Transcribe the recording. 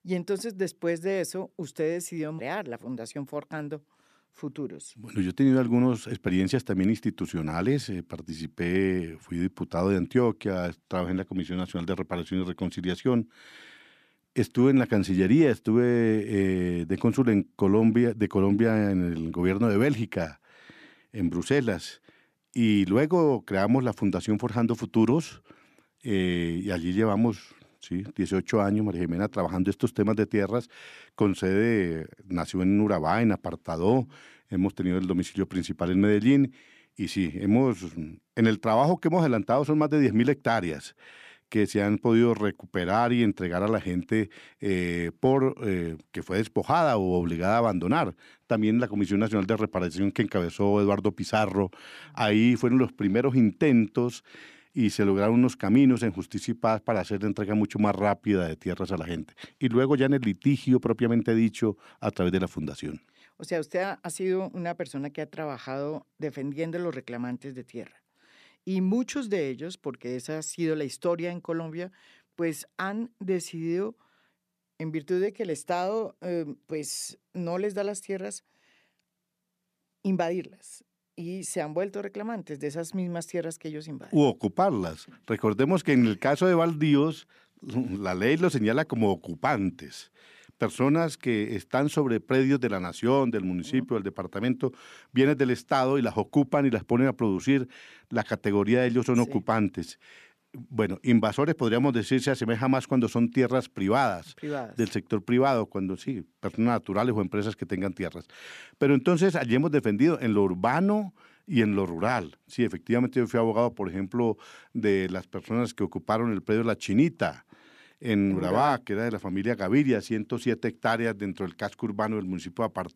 Y entonces después de eso usted decidió crear la Fundación Forcando Futuros. Bueno, yo he tenido algunas experiencias también institucionales. Eh, participé, fui diputado de Antioquia, trabajé en la Comisión Nacional de Reparación y Reconciliación, estuve en la Cancillería, estuve eh, de cónsul en Colombia, de Colombia en el gobierno de Bélgica, en Bruselas, y luego creamos la Fundación Forjando Futuros, eh, y allí llevamos. Sí, 18 años, María Jimena, trabajando estos temas de tierras con sede. Nació en Urabá, en Apartadó. Hemos tenido el domicilio principal en Medellín. Y sí, hemos. En el trabajo que hemos adelantado, son más de 10.000 hectáreas que se han podido recuperar y entregar a la gente eh, por, eh, que fue despojada o obligada a abandonar. También la Comisión Nacional de Reparación que encabezó Eduardo Pizarro. Ahí fueron los primeros intentos y se lograron unos caminos en justicia y paz para hacer la entrega mucho más rápida de tierras a la gente. Y luego ya en el litigio propiamente dicho, a través de la fundación. O sea, usted ha sido una persona que ha trabajado defendiendo los reclamantes de tierra. Y muchos de ellos, porque esa ha sido la historia en Colombia, pues han decidido, en virtud de que el Estado eh, pues no les da las tierras, invadirlas. Y se han vuelto reclamantes de esas mismas tierras que ellos invaden. U ocuparlas. Sí. Recordemos que en el caso de Valdíos, la ley lo señala como ocupantes, personas que están sobre predios de la nación, del municipio, del departamento, bienes del estado y las ocupan y las ponen a producir la categoría de ellos son sí. ocupantes. Bueno, invasores podríamos decir se asemeja más cuando son tierras privadas, privadas, del sector privado, cuando sí, personas naturales o empresas que tengan tierras. Pero entonces allí hemos defendido en lo urbano y en lo rural. Sí, efectivamente yo fui abogado, por ejemplo, de las personas que ocuparon el predio La Chinita en Urabá, que era de la familia Gaviria, 107 hectáreas dentro del casco urbano del municipio de